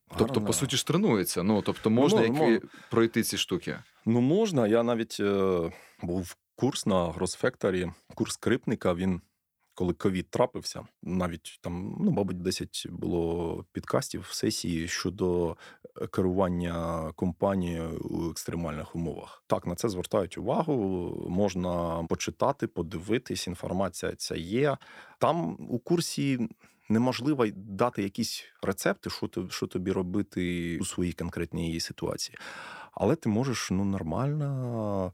Гарна. Тобто, по суті, ж тренується. Ну тобто можна, ну, можна, можна. пройти ці штуки. Ну, можна. Я навіть е, був в курс на Гросфектарі, курс крипника. Він, коли ковід трапився, навіть там, ну, мабуть, 10 було підкастів в сесії щодо керування компанією у екстремальних умовах. Так, на це звертають увагу. Можна почитати, подивитись, інформація ця є. Там у курсі. Неможливо дати якісь рецепти, що ти, що тобі робити у своїй конкретній ситуації, але ти можеш ну нормально